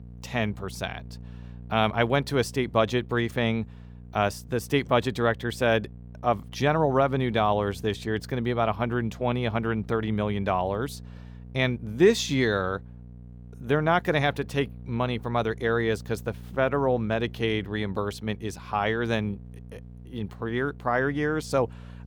10% um, i went to a state budget briefing uh, the state budget director said of general revenue dollars this year it's going to be about 120 130 million dollars and this year they're not going to have to take money from other areas because the federal Medicaid reimbursement is higher than in prior years. So